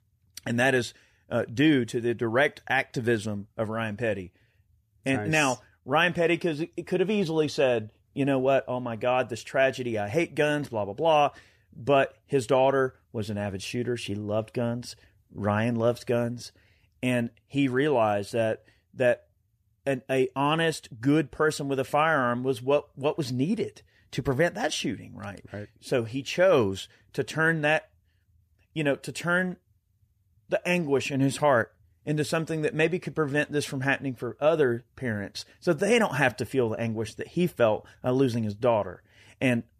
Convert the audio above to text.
and that is uh, due to the direct activism of Ryan Petty. And nice. now Ryan Petty, because could, could have easily said, you know what? Oh my God, this tragedy! I hate guns, blah blah blah. But his daughter was an avid shooter; she loved guns. Ryan loves guns, and he realized that that. An, a honest, good person with a firearm was what, what was needed to prevent that shooting. Right. Right. So he chose to turn that, you know, to turn the anguish in his heart into something that maybe could prevent this from happening for other parents, so they don't have to feel the anguish that he felt uh, losing his daughter. And